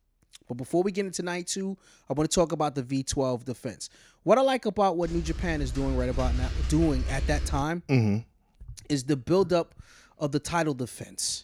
But before we get into night two, I want to talk about the V12 defense. What I like about what New Japan is doing right about now, doing at that time, mm-hmm. is the buildup of the title defense.